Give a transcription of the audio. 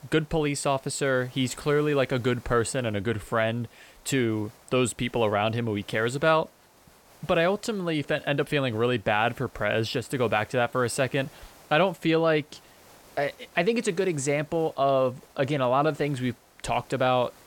good police officer he's clearly like a good person and a good friend to those people around him who he cares about but I ultimately end up feeling really bad for Prez just to go back to that for a second I don't feel like I I think it's a good example of again a lot of things we've talked about